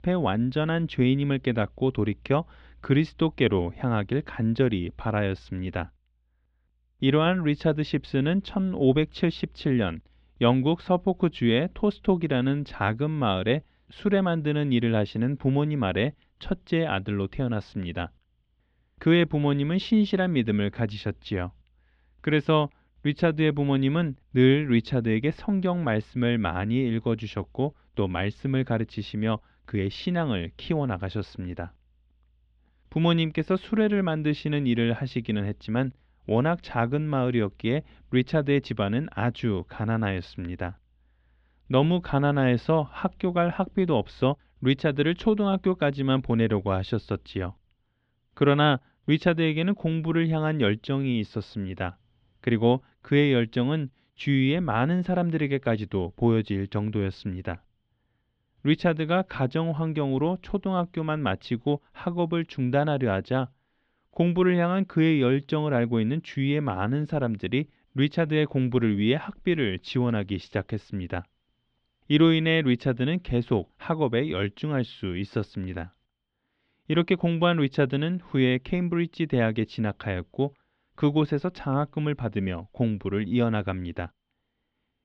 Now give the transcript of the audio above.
완전한 죄인임을 깨닫고 돌이켜 그리스도께로 향하길 간절히 바라였습니다. 이러한 리차드십스는 1577년 영국 서포크주의 토스톡이라는 작은 마을에 술에 만드는 일을 하시는 부모님 아래 첫째 아들로 태어났습니다. 그의 부모님은 신실한 믿음을 가지셨지요. 그래서 리차드의 부모님은 늘 리차드에게 성경 말씀을 많이 읽어주셨고 또 말씀을 가르치시며 그의 신앙을 키워나가셨습니다. 부모님께서 술에를 만드시는 일을 하시기는 했지만 워낙 작은 마을이었기에 리차드의 집안은 아주 가난하였습니다. 너무 가난하여서 학교 갈 학비도 없어 리차드를 초등학교까지만 보내려고 하셨었지요. 그러나 리차드에게는 공부를 향한 열정이 있었습니다. 그리고 그의 열정은 주위의 많은 사람들에게까지도 보여질 정도였습니다. 리차드가 가정 환경으로 초등학교만 마치고 학업을 중단하려 하자 공부를 향한 그의 열정을 알고 있는 주위의 많은 사람들이 리차드의 공부를 위해 학비를 지원하기 시작했습니다. 이로 인해 리차드는 계속 학업에 열중할 수 있었습니다. 이렇게 공부한 리차드는 후에 케임브리지 대학에 진학하였고 그곳에서 장학금을 받으며 공부를 이어 나갑니다.